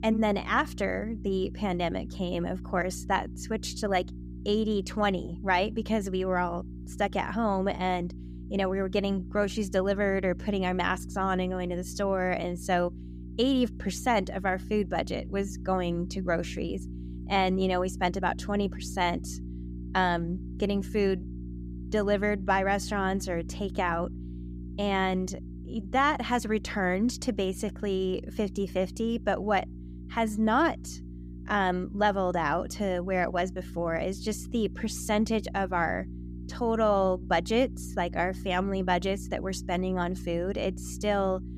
And then after the pandemic came, of course, that switched to like 80 20, right? Because we were all stuck at home and you know, we were getting groceries delivered or putting our masks on and going to the store. And so 80% of our food budget was going to groceries. And, you know, we spent about 20% um, getting food delivered by restaurants or takeout. And that has returned to basically 50 50. But what has not um, leveled out to where it was before is just the percentage of our total budgets like our family budgets that we're spending on food it's still